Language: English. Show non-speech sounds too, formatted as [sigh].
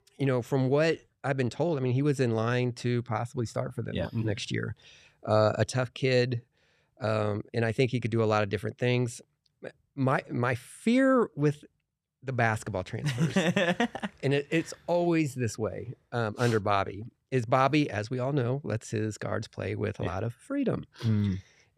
Um, you know, from what. I've been told. I mean, he was in line to possibly start for them yeah. next year. Uh, a tough kid, um, and I think he could do a lot of different things. My my fear with the basketball transfers, [laughs] and it, it's always this way um, under Bobby. Is Bobby, as we all know, lets his guards play with a yeah. lot of freedom. Mm.